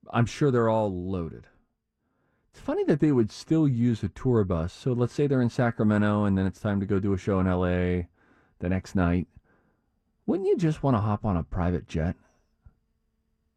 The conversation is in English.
I'm sure they're all loaded. It's funny that they would still use a tour bus. So let's say they're in Sacramento and then it's time to go do a show in LA the next night. Wouldn't you just want to hop on a private jet?